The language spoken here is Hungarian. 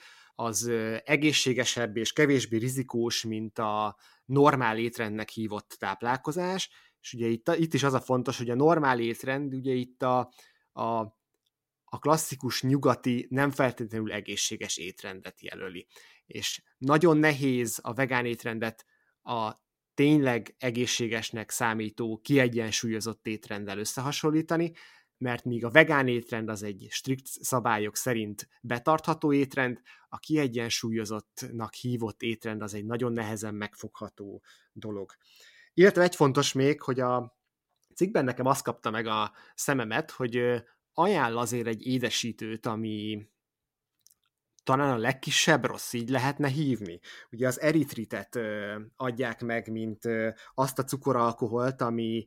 az egészségesebb és kevésbé rizikós, mint a Normál étrendnek hívott táplálkozás, és ugye itt, a, itt is az a fontos, hogy a normál étrend ugye itt a, a, a klasszikus nyugati, nem feltétlenül egészséges étrendet jelöli. És nagyon nehéz a vegán étrendet a tényleg egészségesnek számító, kiegyensúlyozott étrenddel összehasonlítani, mert még a vegán étrend az egy strikt szabályok szerint betartható étrend, a kiegyensúlyozottnak hívott étrend az egy nagyon nehezen megfogható dolog. Illetve egy fontos még, hogy a cikkben nekem azt kapta meg a szememet, hogy ajánl azért egy édesítőt, ami talán a legkisebb rossz, így lehetne hívni. Ugye az eritritet adják meg, mint azt a cukoralkoholt, ami,